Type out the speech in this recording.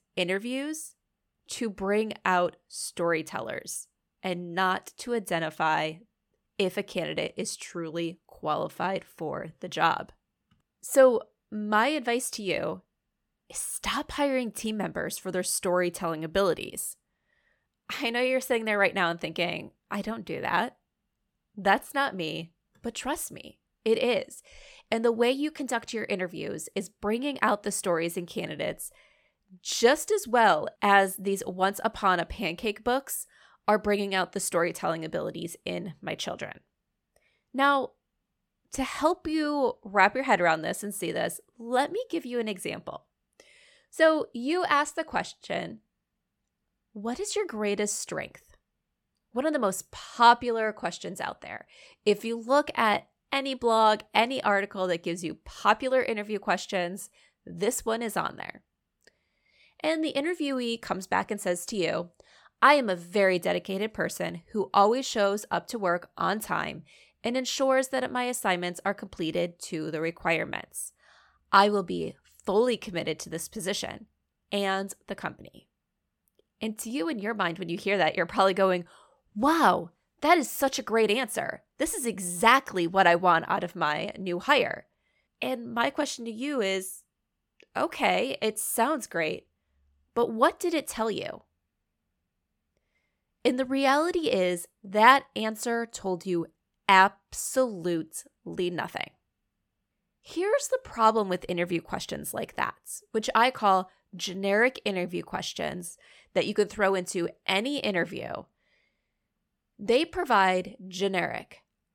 interviews to bring out storytellers and not to identify if a candidate is truly qualified for the job. So, my advice to you. Stop hiring team members for their storytelling abilities. I know you're sitting there right now and thinking, I don't do that. That's not me, but trust me, it is. And the way you conduct your interviews is bringing out the stories in candidates just as well as these once upon a pancake books are bringing out the storytelling abilities in my children. Now, to help you wrap your head around this and see this, let me give you an example. So, you ask the question, What is your greatest strength? One of the most popular questions out there. If you look at any blog, any article that gives you popular interview questions, this one is on there. And the interviewee comes back and says to you, I am a very dedicated person who always shows up to work on time and ensures that my assignments are completed to the requirements. I will be Fully committed to this position and the company. And to you in your mind, when you hear that, you're probably going, wow, that is such a great answer. This is exactly what I want out of my new hire. And my question to you is okay, it sounds great, but what did it tell you? And the reality is that answer told you absolutely nothing. Here's the problem with interview questions like that, which I call generic interview questions that you could throw into any interview. They provide generic,